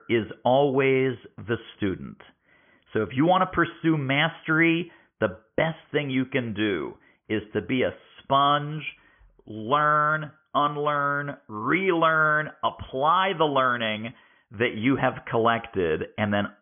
is always the student. So if you want to pursue mastery, the best thing you can do is to be a sponge, learn. Unlearn, relearn, apply the learning that you have collected, and then